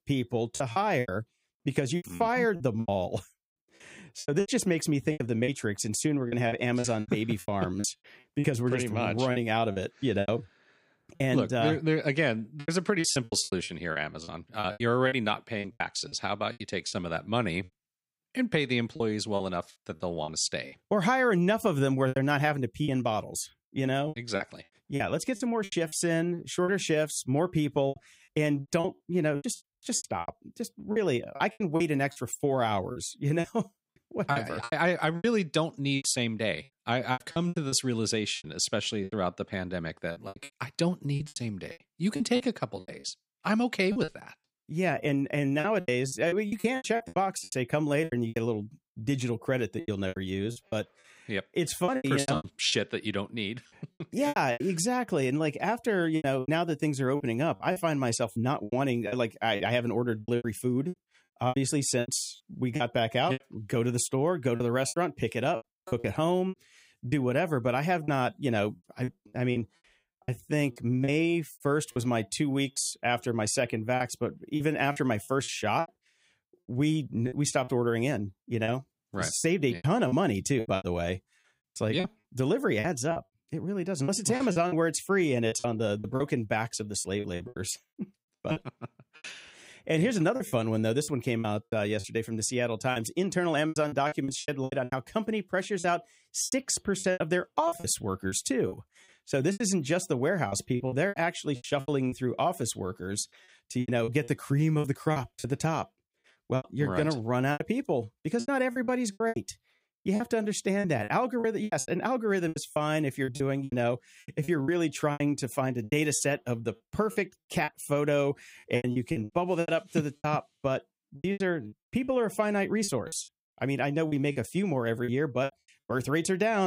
people to hire because you fired mm-hmm. them all. So this just makes me think of the matrix, and soon we're gonna have Amazon baby farms because we're Pretty just much. running out of it, you know. And Look, uh, they're, they're, again, there's a pretty simple solution here. Amazon, uh, you're already not paying taxes. How about you take some of that money and pay the employees well enough that they'll want to stay or hire enough of them where they're not having to pee in bottles? You know, exactly. Yeah. Let's get some more shifts in shorter shifts, more people. And don't, you know, just, just stop. Just really, I can wait an extra four hours, you know, whatever. I, I, I really don't need same day. I've come to this realization, especially throughout the pandemic, that like I don't need same day. You can take a couple days. I'm okay with that. Yeah, and and nowadays I mean, you can check the box to say come later, and you get a little digital credit that you'll never use. But yep. it's funny for you know. some shit that you don't need. yeah, exactly. And like after you know, now that things are opening up, I find myself not wanting I like I, I haven't ordered delivery food, obviously since we got back out. Yep. Go to the store, go to the restaurant, pick it up cook at home do whatever but i have not you know i i mean i think may 1st was my two weeks after my second vax but even after my first shot we we stopped ordering in you know right. saved a yeah. ton of money too by the way it's like yeah delivery adds up it really does unless it's amazon where it's free and it's on the the broken backs of the slave laborers but and here's another fun one though this one came out uh, yesterday from the seattle times internal amazon documents shed light on how company pressures out 6% of their office workers too so this isn't just the warehouse people they're actually shuffling through office workers to you know get the cream of the crop to the top well you're right. going to run out of people because not everybody's great you have to understand that algorithm yes an algorithm is fine if you're doing you know if you're really trying to find a data set of the perfect cat photo and you can bubble that up to the top but these are people are a finite resource i mean i know we make a few more every year but birth rates are